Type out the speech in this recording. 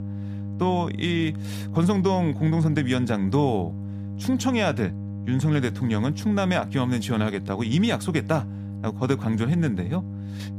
또이 권성동 공동선대위원장도 충청의 아들 윤석열 대통령은 충남에 아낌없는 지원을 하겠다고 이미 약속했다라고 거듭 강조했는데요.